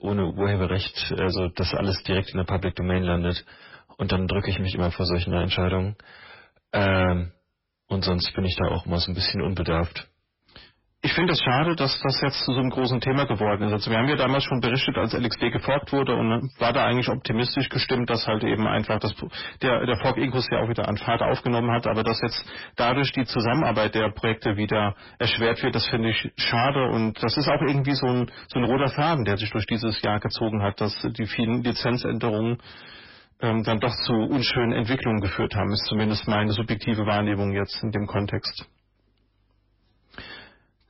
ohne Urheberrecht, also dass alles direkt in der Public Domain landet. Und dann drücke ich mich immer vor solchen Entscheidungen. Und sonst bin ich da auch mal so ein bisschen unbedarft. Ich finde es das schade, dass das jetzt zu so einem großen Thema geworden ist. Wir haben ja damals schon berichtet, als LXD geforkt wurde und war da eigentlich optimistisch gestimmt, dass halt eben einfach das der, der Fork Incus ja auch wieder an Fahrt aufgenommen hat. Aber dass jetzt dadurch die Zusammenarbeit der Projekte wieder erschwert wird, das finde ich schade. Und das ist auch irgendwie so ein, so ein roter Faden, der sich durch dieses Jahr gezogen hat, dass die vielen Lizenzänderungen ähm, dann doch zu unschönen Entwicklungen geführt haben. Ist zumindest meine subjektive Wahrnehmung jetzt in dem Kontext.